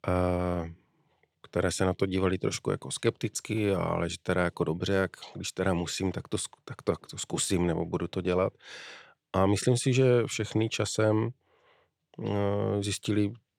které se na to dívali trošku jako skepticky, ale že teda jako dobře, jak když teda musím, tak to, tak to, tak to zkusím nebo budu to dělat. A myslím si, že všechny časem zjistili,